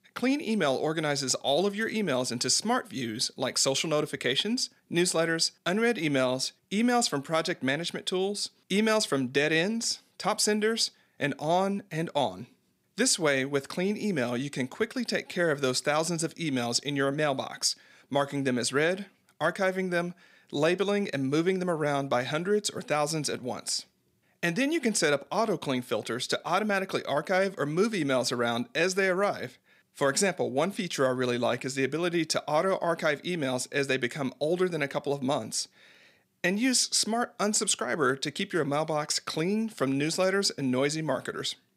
Clean Email organizes all of your emails into smart views like social notifications, newsletters, unread emails, emails from project management tools, emails from dead ends, top senders, and on and on. This way, with Clean Email, you can quickly take care of those thousands of emails in your mailbox, marking them as read, archiving them, labeling and moving them around by hundreds or thousands at once. And then you can set up auto-clean filters to automatically archive or move emails around as they arrive. For example, one feature I really like is the ability to auto-archive emails as they become older than a couple of months and use Smart Unsubscriber to keep your mailbox clean from newsletters and noisy marketers.